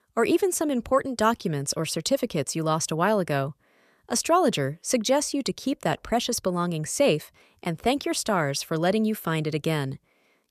or even some important documents or certificates you lost a while ago. Astrologer suggests you to keep that precious belonging safe and thank your stars for letting you find it again.